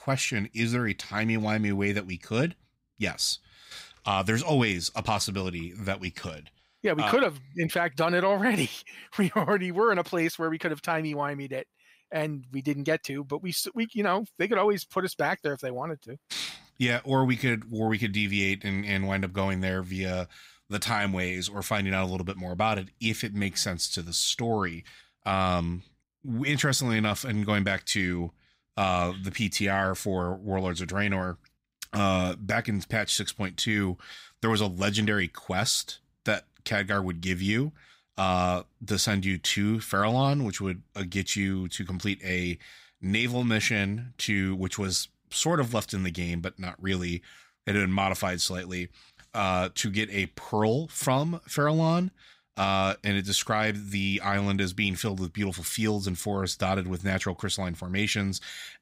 is there a timey wimey way that we could? Yes, uh there's always a possibility that we could. Yeah, we uh, could have, in fact, done it already. We already were in a place where we could have timey wimeyed it, and we didn't get to. But we we you know they could always put us back there if they wanted to yeah or we could or we could deviate and, and wind up going there via the timeways or finding out a little bit more about it if it makes sense to the story um interestingly enough and going back to uh the ptr for warlords of Draenor, uh back in patch 6.2 there was a legendary quest that cadgar would give you uh to send you to farallon which would uh, get you to complete a naval mission to which was Sort of left in the game, but not really. It had been modified slightly uh, to get a pearl from Farallon. Uh, and it described the island as being filled with beautiful fields and forests dotted with natural crystalline formations